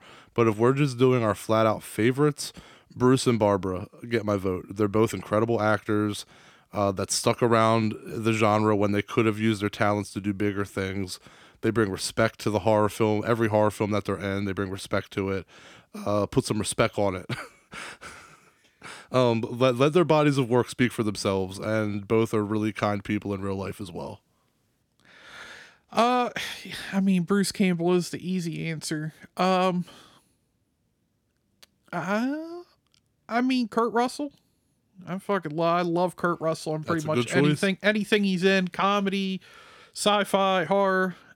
But if we're just doing our flat out favorites, Bruce and Barbara get my vote. They're both incredible actors, uh that stuck around the genre when they could have used their talents to do bigger things. They bring respect to the horror film, every horror film that they're in, they bring respect to it. Uh put some respect on it. Um, let, let their bodies of work speak for themselves, and both are really kind people in real life as well. Uh, I mean, Bruce Campbell is the easy answer. Um, uh, I mean, Kurt Russell, I'm fucking lie, I love Kurt Russell. I'm pretty much anything, release. anything he's in comedy, sci fi, horror.